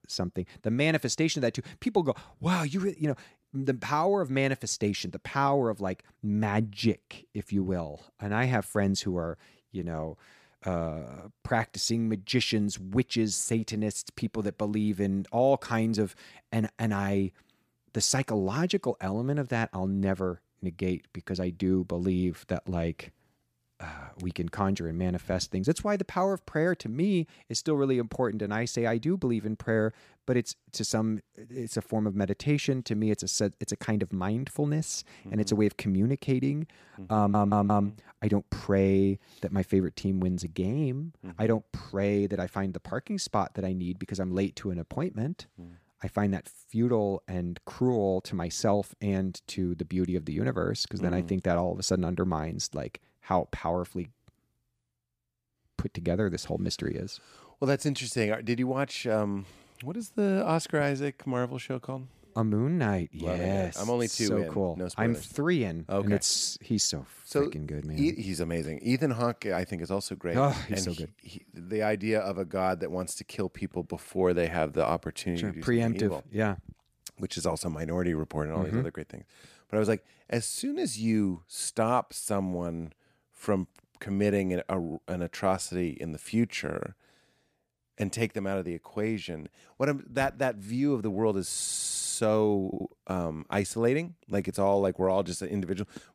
something the manifestation of that too people go wow you you know the power of manifestation the power of like magic if you will and i have friends who are you know uh practicing magicians witches satanists people that believe in all kinds of and and i the psychological element of that i'll never negate because i do believe that like uh, we can conjure and manifest things. That's why the power of prayer, to me, is still really important. And I say I do believe in prayer, but it's to some, it's a form of meditation to me. It's a set, it's a kind of mindfulness, mm-hmm. and it's a way of communicating. Mm-hmm. Um, I don't pray that my favorite team wins a game. Mm-hmm. I don't pray that I find the parking spot that I need because I'm late to an appointment. Mm-hmm. I find that futile and cruel to myself and to the beauty of the universe. Because then mm-hmm. I think that all of a sudden undermines like how powerfully. Put together, this whole mystery is. Well, that's interesting. Did you watch um, what is the Oscar Isaac Marvel show called? A Moon Knight. Loving yes, it. I'm only two. So in, cool. No I'm three in. okay and it's he's so, so freaking good, man. E- he's amazing. Ethan Hawke, I think, is also great. Oh, he's and so good. He, he, the idea of a god that wants to kill people before they have the opportunity to preemptive, evil, yeah, which is also Minority Report and all mm-hmm. these other great things. But I was like, as soon as you stop someone from committing an, a, an atrocity in the future and take them out of the equation. What a, that that view of the world is so um, isolating. like it's all like we're all just an individual.